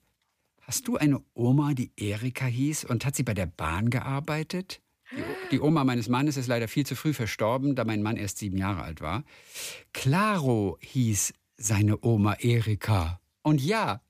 hast du eine Oma, die Erika hieß und hat sie bei der Bahn gearbeitet? Die, o- die Oma meines Mannes ist leider viel zu früh verstorben, da mein Mann erst sieben Jahre alt war. Claro hieß seine Oma Erika. Und ja,